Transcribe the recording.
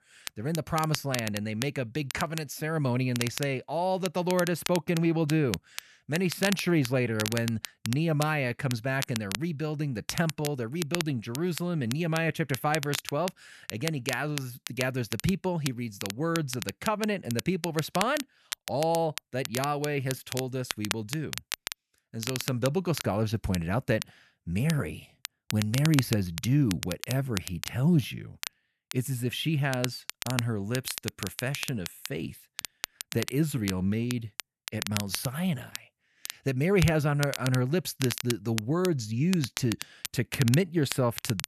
they're in the promised land and they make a big covenant ceremony and they say all that the lord has spoken we will do many centuries later when nehemiah comes back and they're rebuilding the temple they're rebuilding jerusalem in nehemiah chapter 5 verse 12 again he gathers, gathers the people he reads the words of the covenant and the people respond all that yahweh has told us we will do and so, some biblical scholars have pointed out that Mary, when Mary says, do whatever he tells you, it's as if she has on her lips the profession of faith that Israel made at Mount Sinai. That Mary has on her, on her lips this, the, the words used to, to commit yourself to,